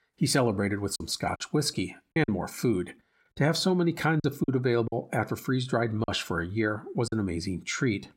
He celebrated with some Scotch whiskey and more food. To have so many kinds of food available after freeze dried mush for a year was an amazing treat.